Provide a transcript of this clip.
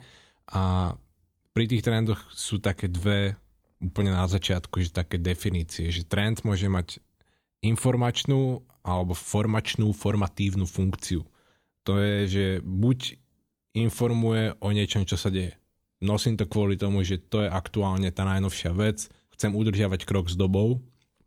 A pri tých trendoch sú také dve úplne na začiatku, že také definície, že trend môže mať informačnú alebo formačnú formatívnu funkciu. To je, že buď informuje o niečom, čo sa deje. Nosím to kvôli tomu, že to je aktuálne tá najnovšia vec. Chcem udržiavať krok s dobou,